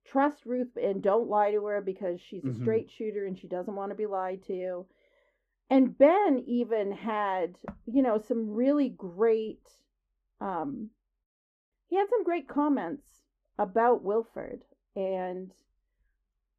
trust Ruth and don't lie to her because she's mm-hmm. a straight shooter and she doesn't want to be lied to. And Ben even had, you know, some really great, um, he had some great comments about Wilford, and